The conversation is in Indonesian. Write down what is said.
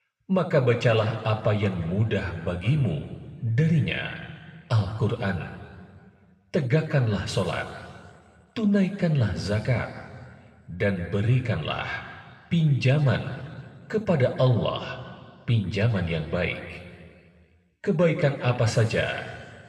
maka bacalah apa yang mudah bagimu darinya. Al-Qur'an, tegakkanlah solat, tunaikanlah zakat, dan berikanlah pinjaman kepada Allah, pinjaman yang baik. Kebaikan apa saja